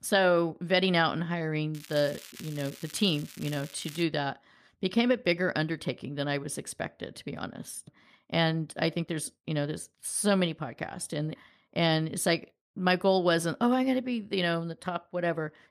So vetting out and hiring the, you know, the team, you know, to do that became a bigger undertaking than I was expected, to be honest. And I think there's you know, there's so many podcasts and and it's like my goal wasn't, oh, I gotta be you know, in the top, whatever.